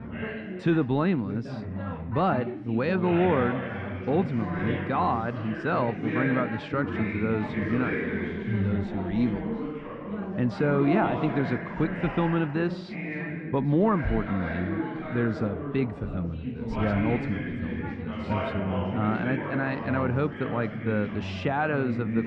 to the blameless. But the way of the Lord, ultimately, God himself will bring about destruction to those who do not fear him, to mm-hmm. those who are evil. And so, yeah, I think there's a quick fulfillment of this. But more importantly, there's a big fulfillment of this. There's yeah. an ultimate fulfillment of this, absolutely. Uh, and I and I and I would hope that like the the shadows of the